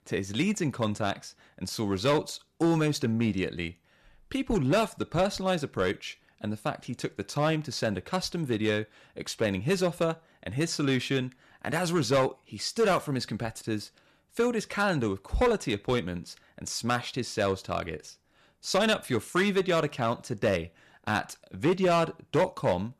to his leads and contacts and saw results almost immediately. People loved the personalized approach and the fact he took the time to send a custom video explaining his offer and his solution, and as a result, he stood out from his competitors. Filled his calendar with quality appointments and smashed his sales targets. Sign up for your free Vidyard account today at vidyard.com